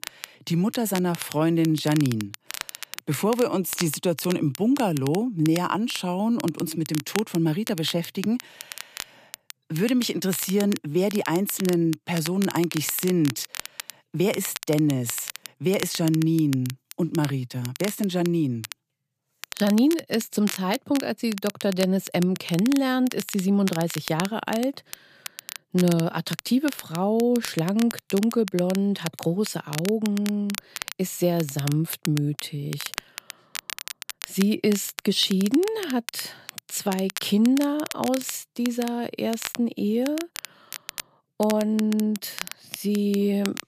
die Mutter seiner Freundin Janine. Bevor wir uns die Situation im Bungalow näher anschauen und uns mit dem Tod von Marita beschäftigen, würde mich interessieren, wer die einzelnen Personen eigentlich sind. Wer ist Dennis? Wer ist Janine und Marita? Wer ist denn Janine? Janine ist zum Zeitpunkt, als sie Dr. Dennis M. kennenlernt, ist sie 37 Jahre alt. Eine attraktive Frau, schlank, dunkelblond, hat große Augen, ist sehr sanftmütig. Sie ist geschieden, hat zwei Kinder aus dieser ersten Ehe und sie